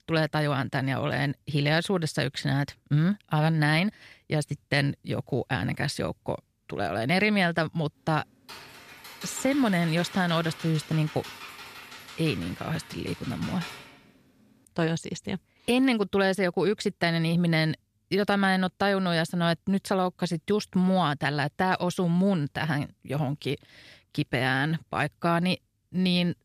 tulee tajuaan tämän ja olen hiljaisuudessa yksinään, että mmm, aivan näin. Ja sitten joku äänekäs joukko tulee olemaan eri mieltä, mutta semmoinen jostain oudosta syystä niin ei niin kauheasti liikuta mua toi on siistiä. Ennen kuin tulee se joku yksittäinen ihminen, jota mä en ole tajunnut ja sanoa, että nyt sä loukkasit just mua tällä, että tämä osuu mun tähän johonkin kipeään paikkaan, niin, niin